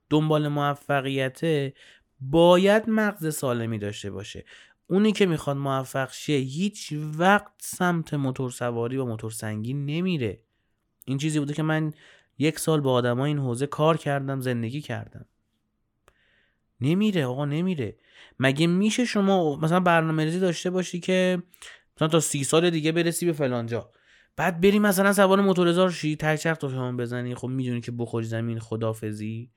دنبال موفقیته باید مغز سالمی داشته باشه اونی که میخواد موفق شه هیچ وقت سمت موتور سواری و موتور سنگین نمیره این چیزی بوده که من یک سال با آدم ها این حوزه کار کردم زندگی کردم نمیره آقا نمیره مگه میشه شما مثلا برنامه‌ریزی داشته باشی که مثلا تا سی سال دیگه برسی به فلانجا بعد بری مثلا سوار موتور هزار شی تا چرخ توفهمون بزنی خب میدونی که بخوری زمین خدافزی